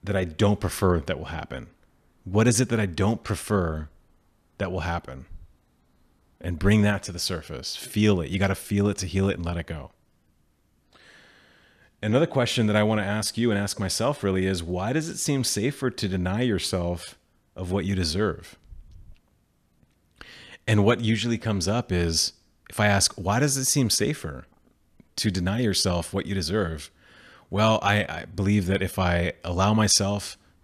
that I don't prefer that will happen. What is it that I don't prefer that will happen? And bring that to the surface. Feel it. You got to feel it to heal it and let it go. Another question that I want to ask you and ask myself really is why does it seem safer to deny yourself of what you deserve? And what usually comes up is, if i ask why does it seem safer to deny yourself what you deserve well I, I believe that if i allow myself